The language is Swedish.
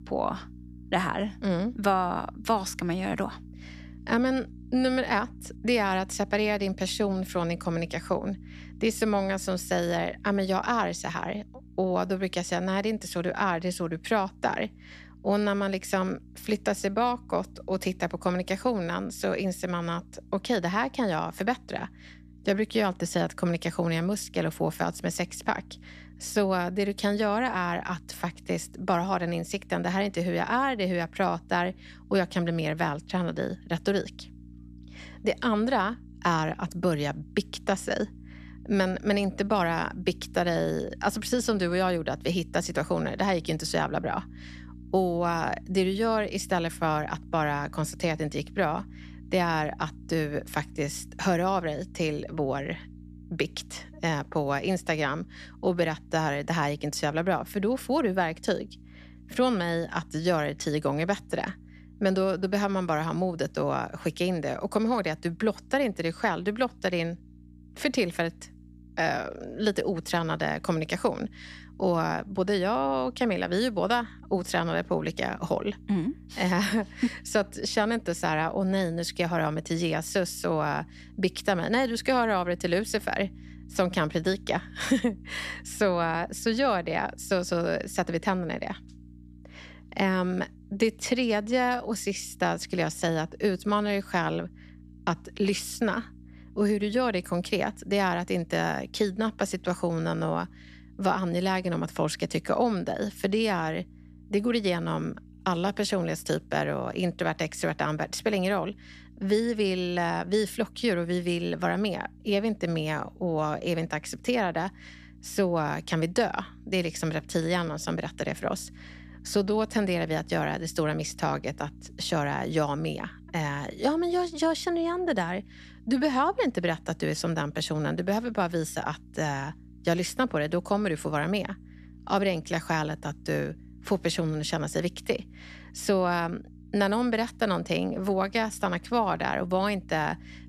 på det här, mm. vad va ska man göra då? Amen, nummer ett, det är att separera din person från din kommunikation. Det är så många som säger, jag är så här. Och då brukar jag säga, nej det är inte så du är, det är så du pratar. Och när man liksom flyttar sig bakåt och tittar på kommunikationen så inser man att, okej okay, det här kan jag förbättra. Jag brukar ju alltid säga att kommunikation är en muskel och få föds med sexpack. Så det du kan göra är att faktiskt bara ha den insikten. Det här är inte hur jag är, det är hur jag pratar och jag kan bli mer vältränad i retorik. Det andra är att börja bykta sig. Men, men inte bara bikta dig, alltså precis som du och jag gjorde, att vi hittar situationer. Det här gick ju inte så jävla bra. Och det du gör istället för att bara konstatera att det inte gick bra det är att du faktiskt hör av dig till vår bikt på Instagram och berättar att det här gick inte så jävla bra. För då får du verktyg från mig att göra det tio gånger bättre. Men då, då behöver man bara ha modet att skicka in det. Och kom ihåg det att du blottar inte dig själv. Du blottar in för tillfället, lite otränade kommunikation. Och både jag och Camilla, vi är ju båda otränade på olika håll. Mm. Så att, känn inte så här, åh nej, nu ska jag höra av mig till Jesus och bikta mig. Nej, du ska höra av dig till Lucifer som kan predika. Så, så gör det, så, så, så sätter vi tänderna i det. Det tredje och sista skulle jag säga, att utmana dig själv att lyssna. Och hur du gör det konkret, det är att inte kidnappa situationen och var angelägen om att folk ska tycka om dig. För det, är, det går igenom alla personlighetstyper och introvert, extrovert, andra. Det spelar ingen roll. Vi vill, vi är flockdjur och vi vill vara med. Är vi inte med och är vi inte accepterade så kan vi dö. Det är liksom reptilhjärnan som berättar det för oss. Så då tenderar vi att göra det stora misstaget att köra jag med. Ja, men jag, jag känner igen det där. Du behöver inte berätta att du är som den personen. Du behöver bara visa att jag lyssnar på dig, då kommer du få vara med. Av det enkla skälet att du får personen att känna sig viktig. Så när någon berättar någonting, våga stanna kvar där. Och var inte